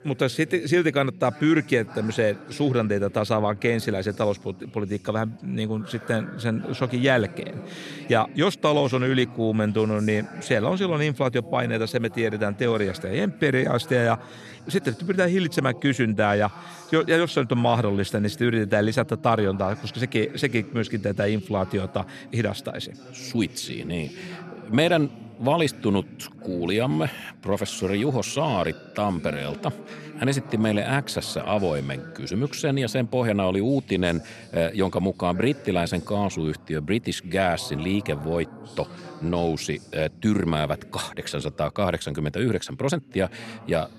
mutta silti, silti kannattaa pyrkiä tämmöiseen suhdanteita tasaavaan kensiläiseen talouspolitiikkaan vähän niin kuin sitten sen shokin jälkeen. Ja jos talous on ylikuumentunut, niin siellä on silloin inflaatiopaineita, se me tiedetään teoriasta ja emperiasta ja sitten pyritään hillitsemään kysyntää ja, ja, jos se nyt on mahdollista, niin sitten yritetään lisätä tarjontaa, koska sekin, sekin myöskin tätä inflaatiota hidastaisi. Suitsiin, niin. Meidän valistunut kuulijamme, professori Juho Saari Tampereelta. Hän esitti meille x avoimen kysymyksen ja sen pohjana oli uutinen, jonka mukaan brittiläisen kaasuyhtiö British Gasin liikevoitto nousi tyrmäävät 889 prosenttia ja